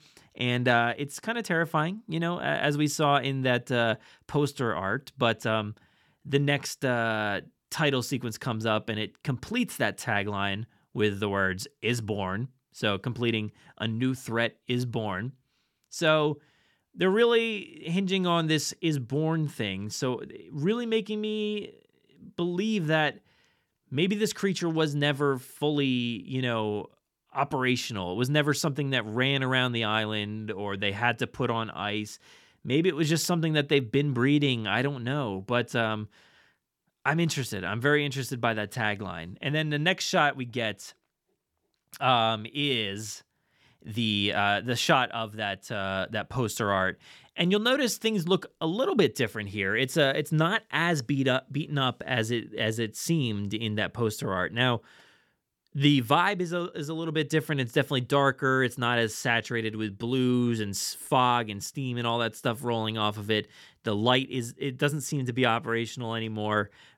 And uh, it's kind of terrifying, you know, as we saw in that uh, poster art. But um, the next uh, title sequence comes up and it completes that tagline with the words, Is Born. So, completing A New Threat Is Born. So they're really hinging on this is born thing. So really making me believe that maybe this creature was never fully, you know, operational. It was never something that ran around the island or they had to put on ice. Maybe it was just something that they've been breeding, I don't know, but um I'm interested. I'm very interested by that tagline. And then the next shot we get um is the uh, the shot of that uh, that poster art, and you'll notice things look a little bit different here. It's a it's not as beat up beaten up as it as it seemed in that poster art. Now the vibe is a is a little bit different. It's definitely darker. It's not as saturated with blues and fog and steam and all that stuff rolling off of it. The light is it doesn't seem to be operational anymore.